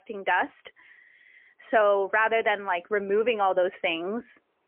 dust, so rather than like removing all those things,